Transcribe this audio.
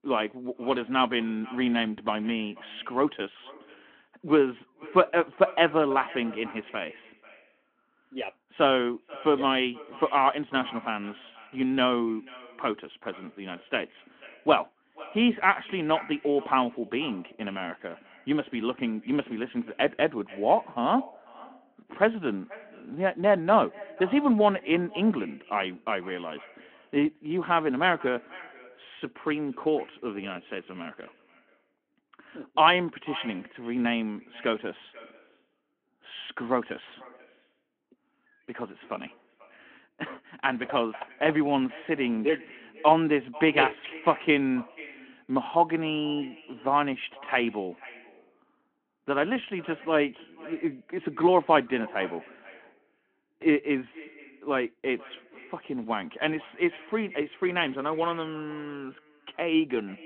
like w- what has now been renamed by me scrotus was for, uh, forever laughing in his face so for, yep. my, for our international fans, you know Potus president of the United States. Well, he's actually not the all-powerful being in America. You must be looking you must be listening to Ed- Edward what, huh? President. No, yeah, no. There's even one in England. I, I realized you have in America Supreme Court of the United States of America. I'm petitioning to rename Scotus Scrotus. Because it's funny, and because everyone's sitting They're on this big ticks. ass fucking mahogany varnished table that I literally just like—it's a glorified dinner table. It is like it's fucking wank, and it's it's free—it's free names. I know one of them's Kagan,